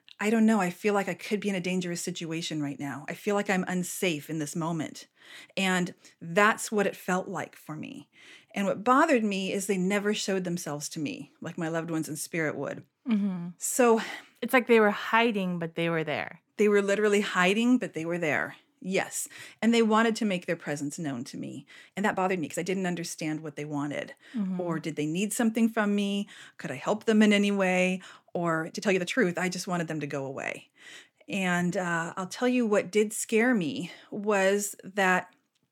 I don't know. I feel like I could be in a dangerous situation right now. I feel like I'm unsafe in this moment. And that's what it felt like for me. And what bothered me is they never showed themselves to me like my loved ones in spirit would. Mm-hmm. So it's like they were hiding, but they were there. They were literally hiding, but they were there. Yes. And they wanted to make their presence known to me. And that bothered me because I didn't understand what they wanted. Mm-hmm. Or did they need something from me? Could I help them in any way? Or to tell you the truth, I just wanted them to go away. And uh, I'll tell you what did scare me was that